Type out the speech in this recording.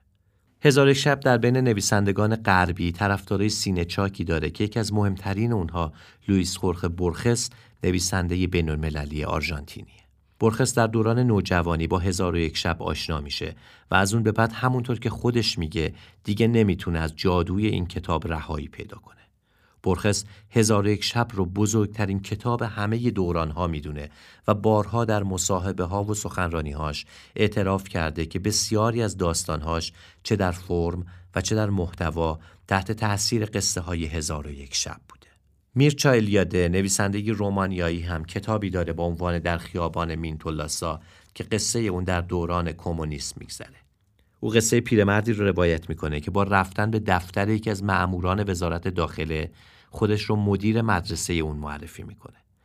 هزار شب در بین نویسندگان غربی طرفدارای سینه چاکی داره که یکی از مهمترین اونها لوئیس خورخ برخس نویسنده بین‌المللی آرژانتینیه برخس در دوران نوجوانی با هزار یک شب آشنا میشه و از اون به بعد همونطور که خودش میگه دیگه نمیتونه از جادوی این کتاب رهایی پیدا کنه. برخس هزار و شب رو بزرگترین کتاب همه ی دوران ها میدونه و بارها در مصاحبه ها و سخنرانی هاش اعتراف کرده که بسیاری از داستان هاش چه در فرم و چه در محتوا تحت تاثیر قصه های هزار یک شب بود. میرچا الیاده نویسندگی رومانیایی هم کتابی داره با عنوان در خیابان مینتولاسا که قصه اون در دوران کمونیسم میگذره او قصه پیرمردی رو روایت میکنه که با رفتن به دفتر یکی از معموران وزارت داخله خودش رو مدیر مدرسه اون معرفی میکنه